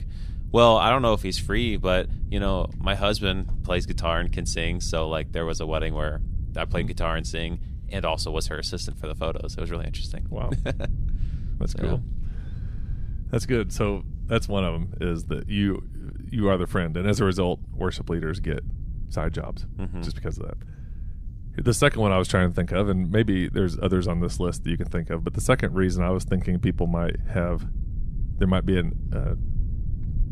well i don't know if he's free but you know my husband plays guitar and can sing so like there was a wedding where i played mm-hmm. guitar and sing and also was her assistant for the photos it was really interesting wow that's so, cool yeah. that's good so that's one of them is that you you are the friend and as a result worship leaders get side jobs mm-hmm. just because of that the second one I was trying to think of, and maybe there's others on this list that you can think of, but the second reason I was thinking people might have, there might be an,